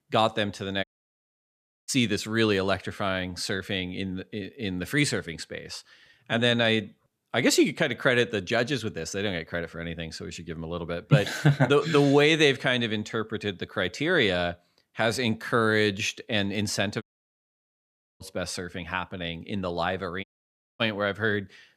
got them to the next see this really electrifying surfing in in the free surfing space and then I I guess you could kind of credit the judges with this. They don't get credit for anything, so we should give them a little bit. But the, the way they've kind of interpreted the criteria has encouraged and incentivized world's best surfing happening in the live arena point where I've heard